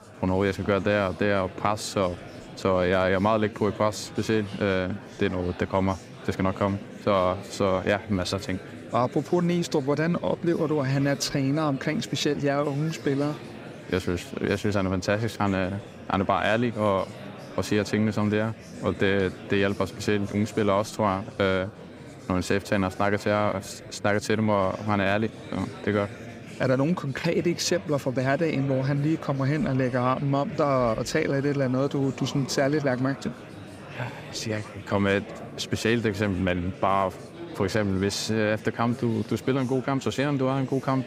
hvornår jeg skal gøre der og der, og pres. Og, så jeg, jeg er meget lægge på i pres, specielt. Mm. Øh, det er noget, der kommer. Det skal nok komme. Så, så ja, masser af ting. Og apropos Næstrup, hvordan oplever du, at han er træner omkring specielt jer og unge spillere? Jeg synes, jeg synes at han er fantastisk. Han er, han er bare ærlig og, og, siger tingene, som det er. Og det, det hjælper specielt unge spillere også, tror jeg. når en chef snakker, snakker til, dem, og han er ærlig, så det er godt. Er der nogle konkrete eksempler fra hverdagen, hvor han lige kommer hen og lægger armen om dig og, taler taler et eller andet, noget, du, du sådan særligt lærker mærke til? Jeg kan ikke komme med et specielt eksempel, men bare for eksempel, hvis efter kamp, du, du spiller en god kamp, så ser han, du har en god kamp.